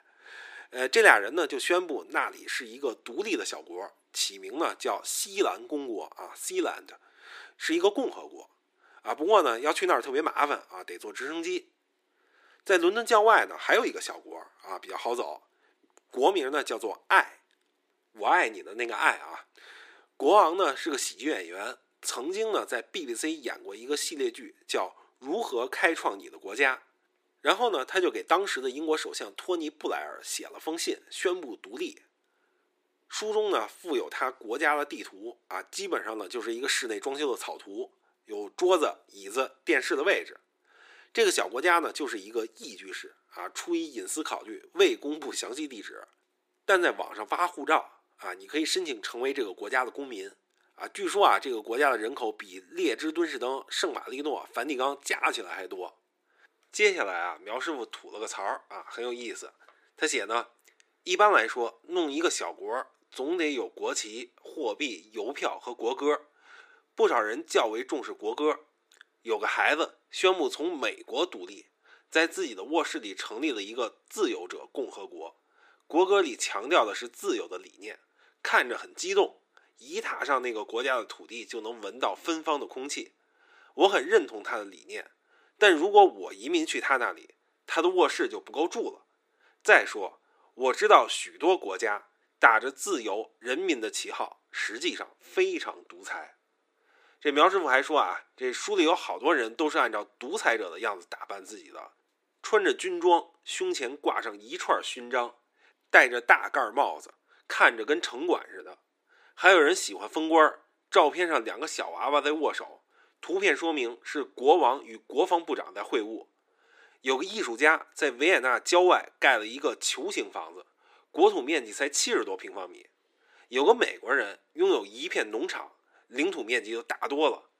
呃，这俩人呢就宣布那里是一个独立的小国，起名呢叫西兰公国啊，西兰的，是一个共和国，啊，不过呢要去那儿特别麻烦啊，得坐直升机。在伦敦郊外呢还有一个小国啊，比较好走，国名呢叫做爱，我爱你的那个爱啊，国王呢是个喜剧演员，曾经呢在 BBC 演过一个系列剧叫《如何开创你的国家》。然后呢，他就给当时的英国首相托尼·布莱尔写了封信，宣布独立。书中呢附有他国家的地图啊，基本上呢就是一个室内装修的草图，有桌子、椅子、电视的位置。这个小国家呢就是一个一居室啊，出于隐私考虑未公布详细地址，但在网上发护照啊，你可以申请成为这个国家的公民啊。据说啊，这个国家的人口比列支敦士登、圣马力诺、梵蒂冈加起来还多。接下来啊，苗师傅吐了个槽儿啊，很有意思。他写呢，一般来说，弄一个小国总得有国旗、货币、邮票和国歌。不少人较为重视国歌。有个孩子宣布从美国独立，在自己的卧室里成立了一个自由者共和国。国歌里强调的是自由的理念，看着很激动。一踏上那个国家的土地，就能闻到芬芳的空气。我很认同他的理念。但如果我移民去他那里，他的卧室就不够住了。再说，我知道许多国家打着自由人民的旗号，实际上非常独裁。这苗师傅还说啊，这书里有好多人都是按照独裁者的样子打扮自己的，穿着军装，胸前挂上一串勋章，戴着大盖帽子，看着跟城管似的。还有人喜欢封官，照片上两个小娃娃在握手。图片说明是国王与国防部长在会晤。有个艺术家在维也纳郊外盖了一个球形房子，国土面积才七十多平方米。有个美国人拥有一片农场，领土面积就大多了